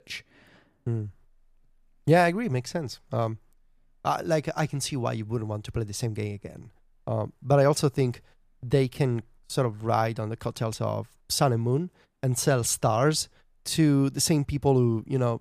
mm. yeah i agree it makes sense um uh, like i can see why you wouldn't want to play the same game again um, but i also think they can sort of ride on the coattails of sun and moon and sell stars to the same people who you know